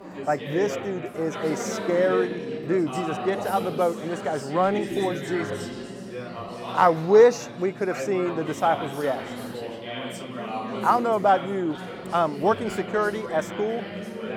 like this dude is a scary dude jesus gets out of the boat and this guy's running towards jesus I wish we could have seen the disciples' reactions. I don't know about you. Um, working security at school,